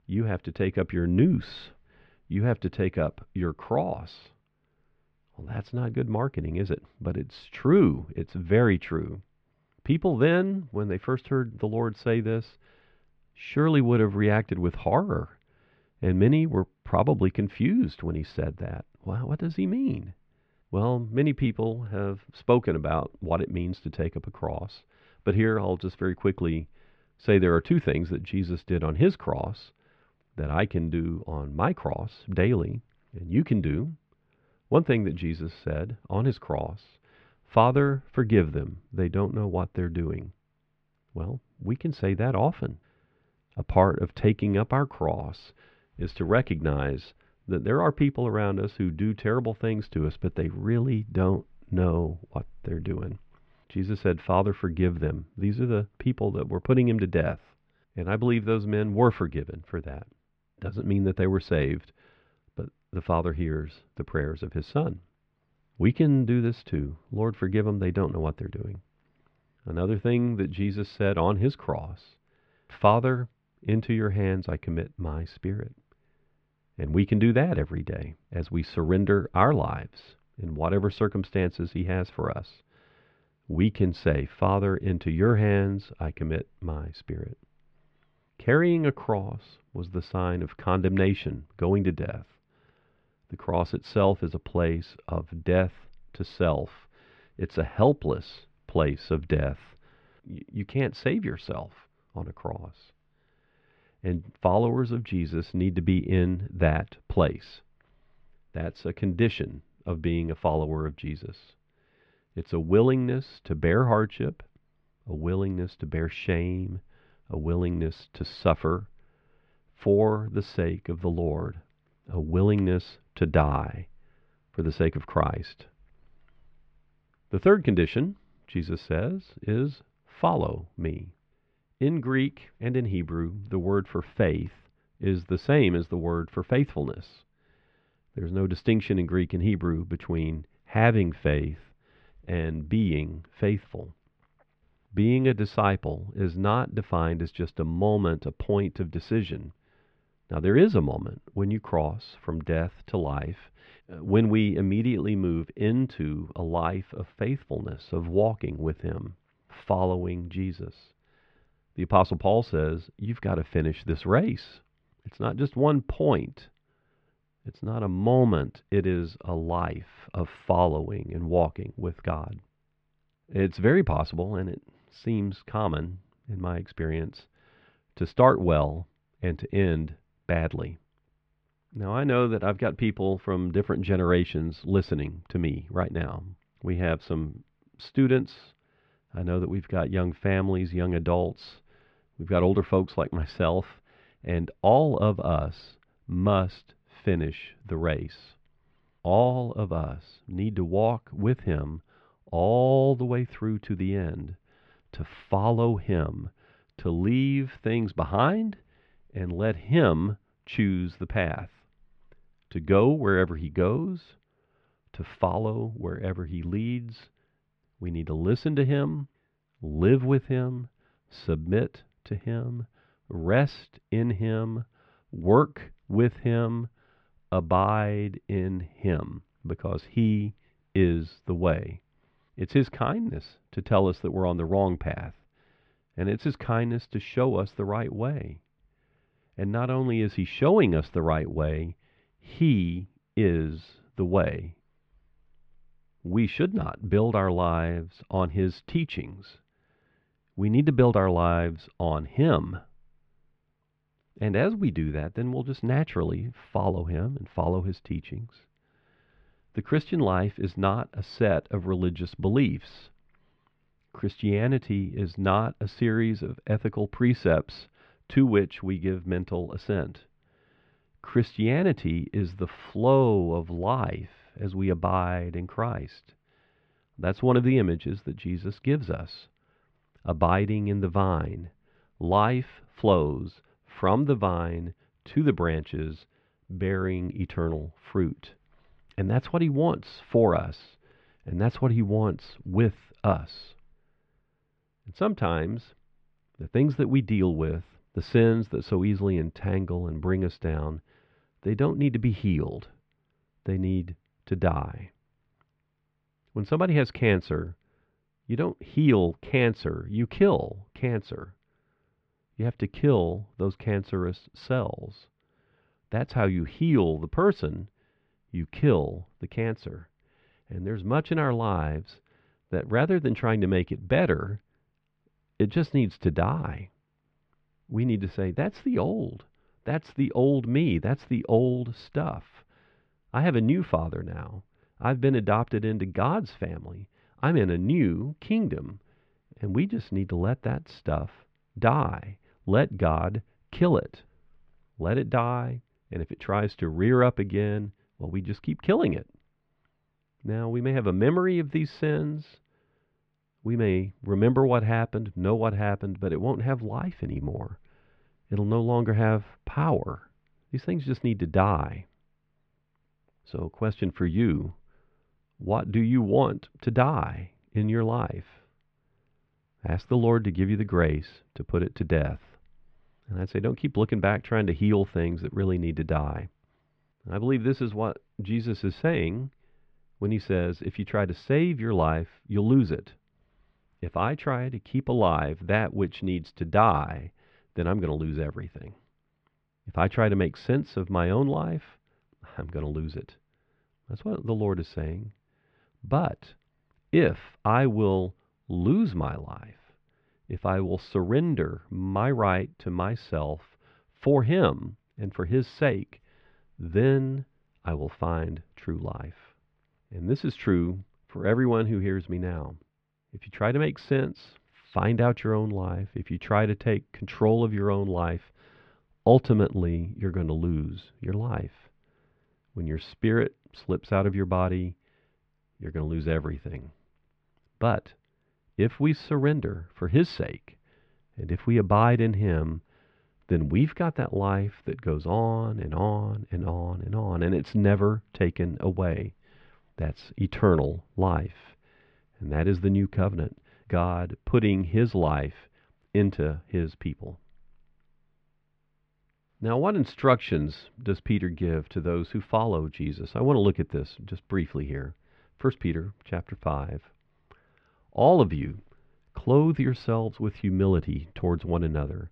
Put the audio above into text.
You have to take up your noose. You have to take up your cross. Well, that's not good marketing, is it? But it's true. It's very true. People then, when they first heard the Lord say this, surely would have reacted with horror. And many were probably confused when he said that. Well, what does he mean? Well, many people have spoken about what it means to take up a cross. But here I'll just very quickly say there are two things that Jesus did on his cross that I can do on my cross daily, and you can do. One thing that Jesus said on his cross, Father, forgive them. They don't know what they're doing. Well, we can say that often. A part of taking up our cross is to recognize that there are people around us who do terrible things to us, but they really don't know what they're doing. Jesus said, Father, forgive them. These are the people that were putting him to death. And I believe those men were forgiven for that. Doesn't mean that they were saved. The Father hears the prayers of His Son. We can do this too. Lord, forgive them. They don't know what they're doing. Another thing that Jesus said on His cross Father, into your hands I commit my Spirit. And we can do that every day as we surrender our lives in whatever circumstances He has for us. We can say, Father, into your hands I commit my Spirit. Carrying a cross was the sign of condemnation, going to death. The cross itself is a place of death to self. It's a helpless place of death. You can't save yourself on a cross. And followers of Jesus need to be in that place. That's a condition of being a follower of Jesus. It's a willingness to bear hardship, a willingness to bear shame, a willingness to suffer for the sake of the Lord. A willingness to die for the sake of Christ. The third condition, Jesus says, is follow me. In Greek and in Hebrew, the word for faith is the same as the word for faithfulness. There is no distinction in Greek and Hebrew between having faith and being faithful. Being a disciple is not defined as just a moment, a point of decision. Now there is a moment when you cross from death to life when we immediately move into a life of faithfulness of walking with him following Jesus. The apostle Paul says, you've got to finish this race. It's not just one point. It's not a moment, it is a life of following and walking with God. It's very possible and it seems common in my experience to start well and to end Badly. Now I know that I've got people from different generations listening to me right now. We have some students. I know that we've got young families, young adults. We've got older folks like myself. And all of us must finish the race. All of us need to walk with Him all the way through to the end to follow Him, to leave things behind. And let Him choose the path. To go wherever He goes, to follow wherever He leads, we need to listen to Him, live with Him, submit to Him, rest in Him, work with Him, abide in Him, because He is the way. It's His kindness to tell us that we're on the wrong path, and it's His kindness to show us the right way. And not only is he showing us the right way, he is the way. We should not build our lives on his teachings. We need to build our lives on him. And as we do that, then we'll just naturally follow him and follow his teachings. The Christian life is not a set of religious beliefs, Christianity is not a series of ethical precepts. To which we give mental assent. Christianity is the flow of life as we abide in Christ. That's one of the images that Jesus gives us. Abiding in the vine, life flows from the vine to the branches, bearing eternal fruit. And that's what He wants for us, and that's what He wants with us. And sometimes, the things that we deal with, the sins that so easily entangle and bring us down, they don't need to be healed. They need to die. When somebody has cancer, you don't heal cancer, you kill cancer. You have to kill those cancerous cells. That's how you heal the person. You kill the cancer. And there's much in our lives that rather than trying to make it better, it just needs to die. We need to say, that's the old. That's the old me. That's the old stuff. I have a new father now. I've been adopted into God's family. I'm in a new kingdom. And we just need to let that stuff die. Let God kill it. Let it die, and if it tries to rear up again, well, we just keep killing it. Now, we may have a memory of these sins. We may remember what happened, know what happened, but it won't have life anymore. It'll no longer have power. These things just need to die. So, a question for you What do you want to die in your life? Ask the Lord to give you the grace to put it to death. And I'd say, don't keep looking back trying to heal things that really need to die. And I believe this is what Jesus is saying when he says if you try to save your life, you'll lose it. If I try to keep alive that which needs to die, then I'm going to lose everything. If I try to make sense of my own life, I'm going to lose it. That's what the Lord is saying. But if I will lose my life, if I will surrender my right to myself for Him and for His sake, then I will find true life. And this is true for everyone who hears me now. If you try to make sense, find out your own life. If you try to take control of your own life, ultimately you're going to lose your life. When your spirit slips out of your body, you're going to lose everything. But if we surrender for his sake, and if we abide in him, then we've got that life that goes on and on and on and on, and it's never taken away. That's eternal life and that is the new covenant god putting his life into his people now what instructions does peter give to those who follow jesus i want to look at this just briefly here 1 peter chapter 5 all of you clothe yourselves with humility towards one another